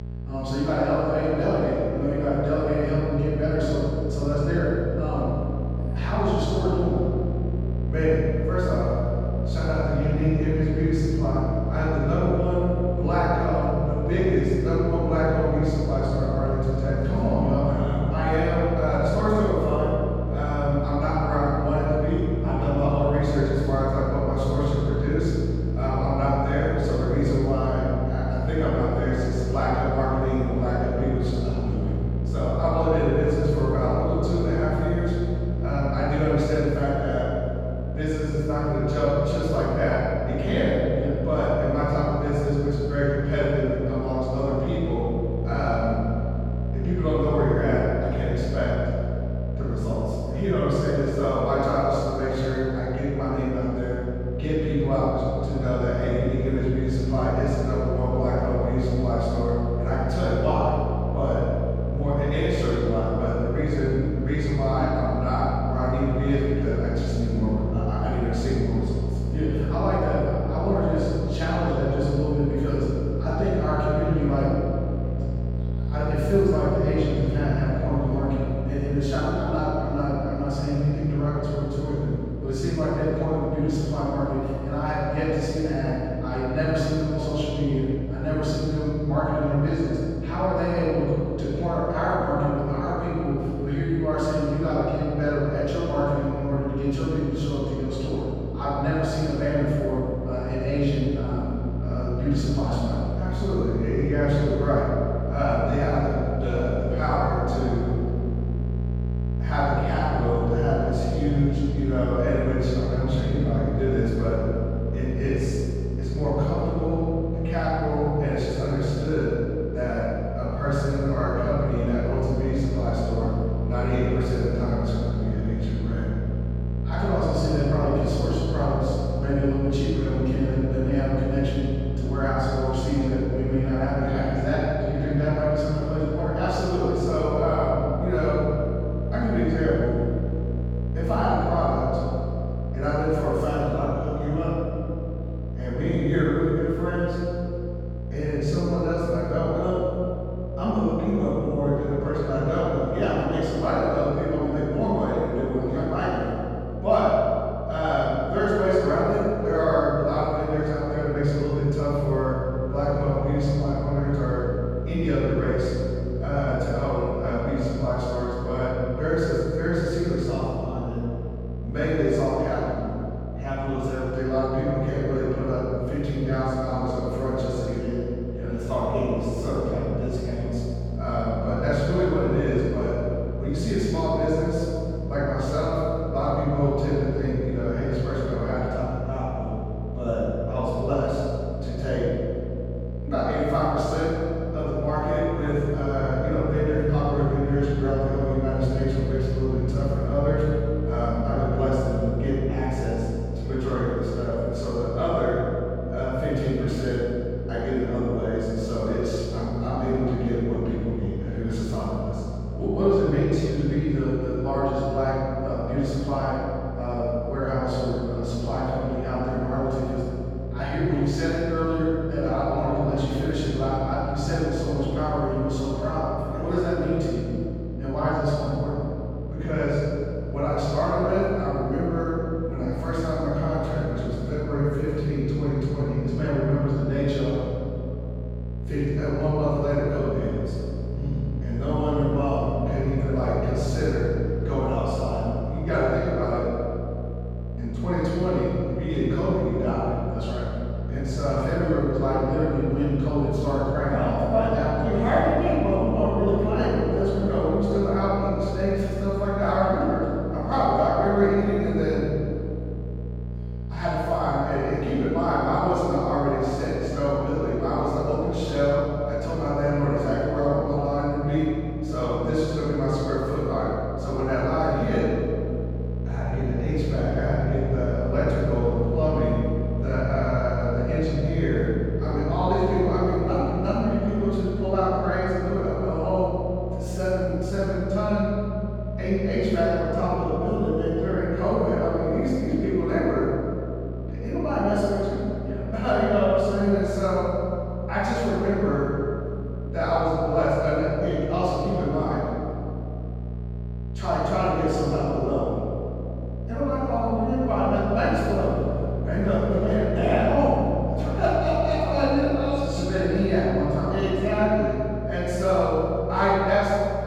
Um, so you got to elevate and delegate. You know, you got to delegate, help them get better. So, so that's there. Um, how is your store doing? Man, first off, shout out to Unique Image Beauty Supply. I am the number one black-owned, the biggest, number one black-owned beauty supply store in Arlington, Texas. Come on, y'all. Um, I am, uh, the store is doing fine. Um, I'm not where I wanted to be. I'm I've done hard. my own research as far as like what my store should produce. Uh, I'm not there. So the reason why I, I think I'm not there is it's the lack of marketing and the lack of people just not knowing. So I've only been in the business for about a little two and a half years. Um, I do understand the fact that business is not going to jump just like that. It can, yeah. But in my type of business, which is very competitive amongst other people, um, if people don't know where you're at, I can't expect the results. Yeah. You know what I'm saying? Yeah. So my job is to make sure I get my name out there, get people out to know that hey, Unique Image Beauty Supply is the number one black-owned beauty supply store, and I could tell you why. But more and show you why but the reason the reason why i'm not where i need to be is because i just need more i, I need to seek more results yeah i like that i, I want to just challenge that just a little bit because i think our community like I, it feels like the Asians have ha- have cornered the market, and, and it's, I'm not I'm not I'm not saying anything derogatory towards them, but it seems like they've cornered the beauty supply market. And I have yet to see an ad. I never see them on social media. I never see them marketing their business. How are they able to to corner our market with our people? But here you are saying you got to get better at your marketing in order to get your people to show up to your store. I've never seen a banner for uh, an Asian uh, uh, beauty supply spot. Absolutely, you're absolutely right. Um, they have the, the, the power to have the capital to have this huge, you know, and in which I mean, I'm sure anybody could do this, but it, it's it's more comfortable, the capital, and it's just understood that a person or a company that owns a bee supply store, 98% of the time, it's going to be an Asian rent. I could also see they probably can source products maybe a little bit cheaper than we can. They, they may have a connection to warehouses overseas that we may not have it because yeah, that, do you think that might be something that plays a part? Absolutely. So, um, you know, I will give you an example. If I had a product and I knew for a fact that I could hook you up and me and you're really good friends and it's someone else that I don't know, I'm gonna hook you up more than the person I don't know. Yeah. I'm gonna make some money on the other people. I'm gonna make more money if they want to okay. get my game. But, um, there's ways around it. There are a lot of vendors out there that makes it a little bit tough for Black-owned beauty supply owners or any other race uh, to own uh, beauty supply stores, but there is, a, there is a secret sauce behind it. Mainly, it's all capital. Capital is everything. A lot of people can't really put up $15,000 up front just to get then, in you know, and start getting these certain type of discounts, um, but that's really what it is. But when you see a small business like myself, a lot of people tend to think, you know, hey, this person don't have the type of capital. But I was blessed to take about eighty-five percent of the market with, uh, you know, vendors, popular vendors throughout the whole United States, which makes it a little bit tough for others. Um, I've been blessed to get access to majority of the stuff, and so the other fifteen uh, percent, I get it other ways. And so it's I'm I'm able to get what people need, I and mean, it's a solid blessing. What does it mean to you to be the the largest black uh, beauty supply uh, warehouse or uh, supply company out there in Arlington? Because I hear when you said it earlier, and I I wanted to let you finish it, but you said it with so much power and you were so proud. What does that mean to you? And why is this so important? Because what I started with, I remember when I first signed my contract, which was February 15, 2020. This man remembers the date, Mm -hmm. y'all. One month later, COVID hits. And no wonder mom could even like consider going outside. You got to think about it. In 2020, if you get COVID, you die. That's right. And so February was like literally when COVID started cracking wow. off. Like, like, that was we like, heard of it, be, but we weren't really playing with this. Right. You know, we were still out eating steaks and stuff like that. I remember. I promise. I remember eating, and then I had to find. And, and keep in mind, mine wasn't an already set in stone. Building. Mine was an open shell. I told my landlord exactly where I want my line to be. So this was going to be my square foot line. So when that line hit, I had to get the HVAC, I had to get the electrical, the plumbing, the uh the engineer. I mean, all these people. I mean, not not many people to pull out cranes and put a, a whole seven seven ton HVAC on the top of a building, man. During COVID, I mean, these these people, they were ain't nobody messing with you. Yeah, you know what I'm saying. And so. I just remember that I was blessed. And, and also keep in mind, try, try to get some type of loan. Everybody calling you. Anybody man. the bank is closed. Yeah. Oh, the bank. They're at home. That's right. so, you know. to submit an He at one time. exactly. And so I, that's,